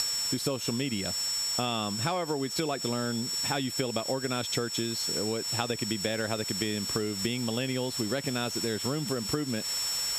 through social media um, however, we'd still like to learn how you feel about organized churches, what, how they could be better, how they could be improved being millennials. We recognize that there's room for improvement,